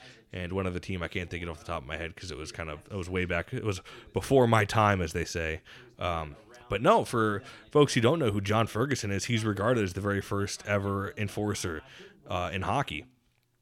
and one of the team. I can't think it of off the top of my head because it was kind of, it was way back. It was before my time, as they say. Um, but no, for folks who don't know who John Ferguson is, he's regarded as the very first ever enforcer uh, in hockey.